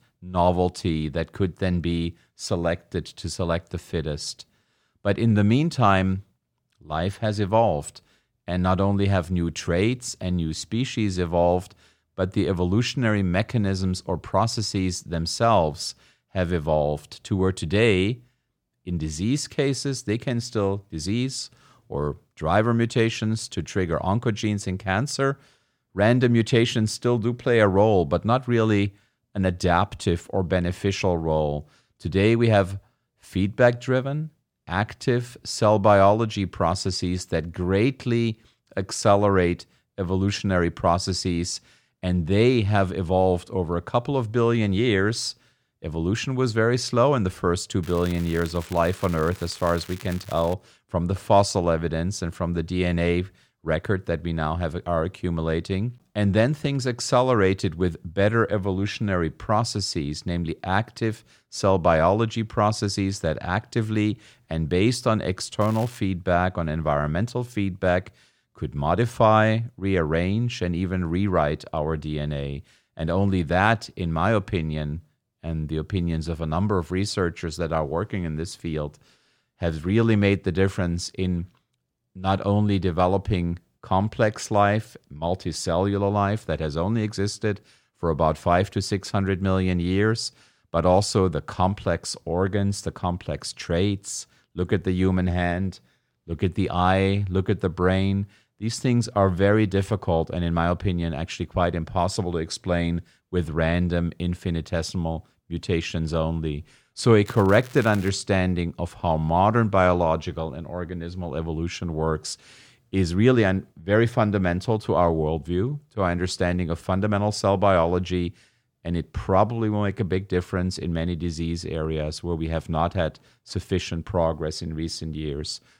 novelty that could then be selected to select the fittest. But in the meantime, life has evolved. And not only have new traits and new species evolved, but the evolutionary mechanisms or processes themselves have evolved to where today, in disease cases, they can still disease or driver mutations to trigger oncogenes in cancer. Random mutations still do play a role, but not really an adaptive or beneficial role. Today we have feedback-driven, active cell biology processes that greatly accelerate evolutionary processes. And they have evolved over a couple of billion years. Evolution was very slow in the first two billion years of life on Earth, as far as we can tell from the fossil evidence and from the DNA record that we now have are accumulating. And then things accelerated with better evolutionary processes, namely active cell biology processes that actively and based on external feedback, on environmental feedback could modify rearrange and even rewrite our dna and only that in my opinion and the opinions of a number of researchers that are working in this field has really made the difference in not only developing complex life multicellular life that has only existed for about 5 to 600 million years but also the complex organs the complex traits look at the human hand look at the eye look at the brain these things are very difficult, and in my opinion, actually quite impossible to explain with random, infinitesimal mutations only. So, a corrected understanding of how modern biological and organismal evolution works is really un- very fundamental to our worldview, to our understanding of fundamental cell biology, and it probably will make a big difference in many disease areas where we have not had sufficient progress in recent years.